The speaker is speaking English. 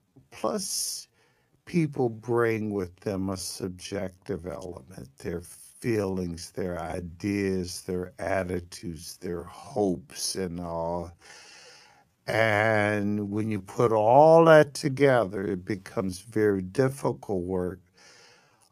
plus people bring with them a subjective element their feelings, their ideas, their attitudes, their hopes, and all. And when you put all that together, it becomes very difficult work.